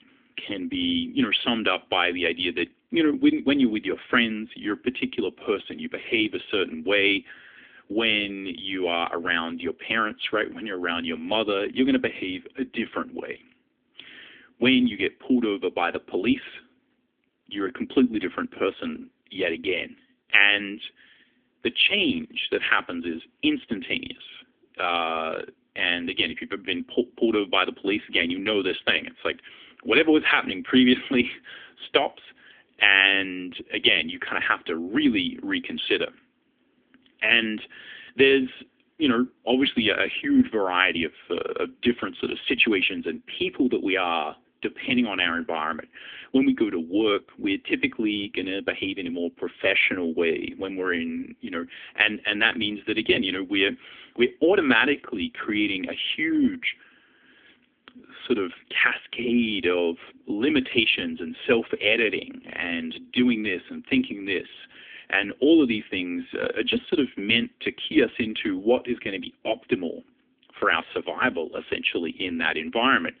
can be you know summed up by the idea that you know when, when you're with your friends you're a particular person you behave a certain way when you are around your parents, right? When you're around your mother, you're going to behave a different way. When you get pulled over by the police, you're a completely different person, yet again. And the change that happens is instantaneous. Uh, and again, if you've ever been pu- pulled over by the police, again, you know this thing. It's like whatever was happening previously stops. And again, you kind of have to really reconsider. And there's, you know, obviously a huge variety of, uh, of different sort of situations and people that we are depending on our environment. When we go to work, we're typically going to behave in a more professional way when we're in, you know, and, and that means that, again, you know, we're, we're automatically creating a huge sort of cascade of limitations and self-editing and doing this and thinking this. And all of these things are just sort of meant to key us into what is going to be optimal for our survival, essentially, in that environment.